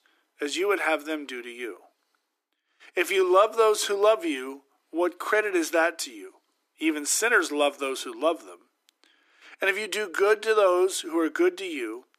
as you would have them do to you. If you love those who love you, what credit is that to you? Even sinners love those who love them. And if you do good to those who are good to you,